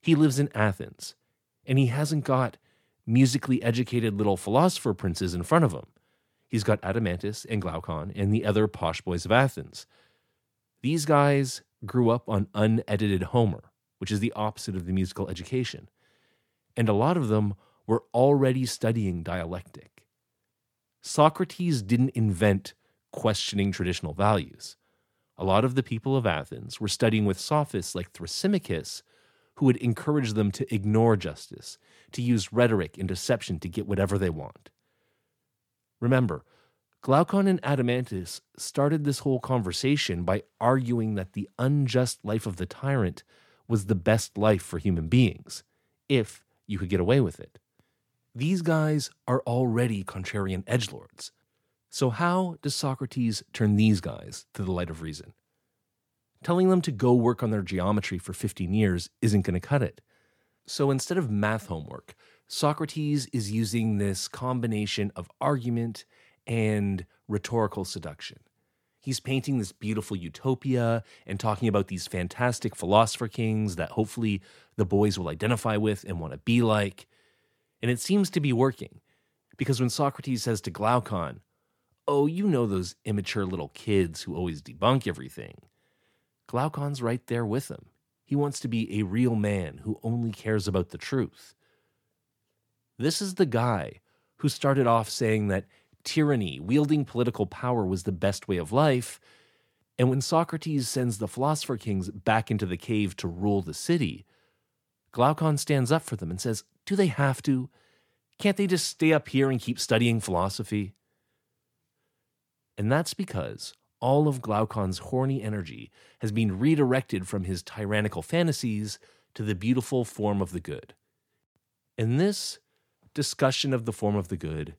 he lives in athens and he hasn't got musically educated little philosopher princes in front of him he's got adamantus and glaucon and the other posh boys of athens these guys grew up on unedited homer which is the opposite of the musical education and a lot of them were already studying dialectic Socrates didn't invent questioning traditional values. A lot of the people of Athens were studying with sophists like Thrasymachus, who would encourage them to ignore justice, to use rhetoric and deception to get whatever they want. Remember, Glaucon and Adamantus started this whole conversation by arguing that the unjust life of the tyrant was the best life for human beings, if you could get away with it. These guys are already contrarian edgelords. So, how does Socrates turn these guys to the light of reason? Telling them to go work on their geometry for 15 years isn't going to cut it. So, instead of math homework, Socrates is using this combination of argument and rhetorical seduction. He's painting this beautiful utopia and talking about these fantastic philosopher kings that hopefully the boys will identify with and want to be like. And it seems to be working because when Socrates says to Glaucon, Oh, you know those immature little kids who always debunk everything, Glaucon's right there with him. He wants to be a real man who only cares about the truth. This is the guy who started off saying that tyranny, wielding political power, was the best way of life. And when Socrates sends the philosopher kings back into the cave to rule the city, Glaucon stands up for them and says, Do they have to? Can't they just stay up here and keep studying philosophy? And that's because all of Glaucon's horny energy has been redirected from his tyrannical fantasies to the beautiful form of the good. And this discussion of the form of the good